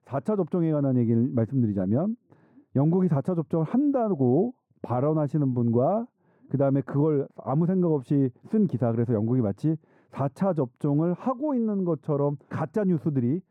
4차 접종에 관한 얘기를 말씀드리자면, 영국이 4차 접종을 한다고 발언하시는 분과 그다음에 그걸 아무 생각 없이 쓴 기사. 그래서 영국이 마치 4차 접종을 하고 있는 것처럼 가짜 뉴스들이